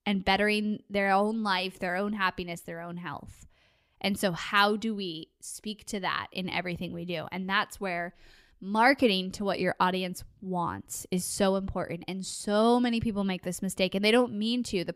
And bettering their own life, their own happiness, their own health. And so, how do we speak to that in everything we do? And that's where marketing to what your audience wants is so important. And so many people make this mistake and they don't mean to.